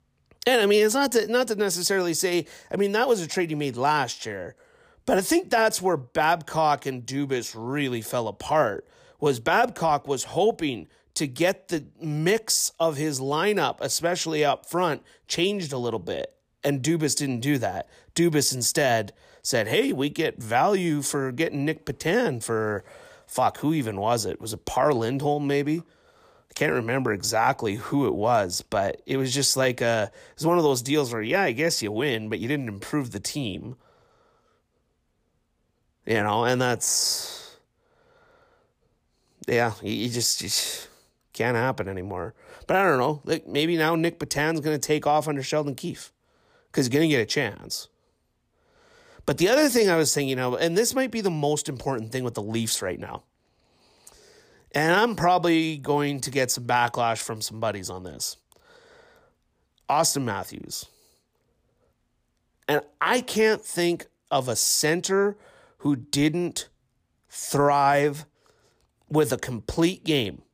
And, I mean, it's not to not to necessarily say, I mean, that was a trade he made last year. But I think that's where Babcock and Dubas really fell apart was Babcock was hoping to get the mix of his lineup, especially up front, changed a little bit. And Dubas didn't do that. Dubas instead said, hey, we get value for getting Nick Patan for fuck. Who even was it was it par Lindholm, maybe can't remember exactly who it was, but it was just like, it's one of those deals where, yeah, I guess you win, but you didn't improve the team. You know, and that's, yeah, you just, you just can't happen anymore. But I don't know. Like maybe now Nick Batan's going to take off under Sheldon Keefe because he's going to get a chance. But the other thing I was thinking of, and this might be the most important thing with the Leafs right now. And I'm probably going to get some backlash from some buddies on this. Austin Matthews. And I can't think of a center who didn't thrive with a complete game,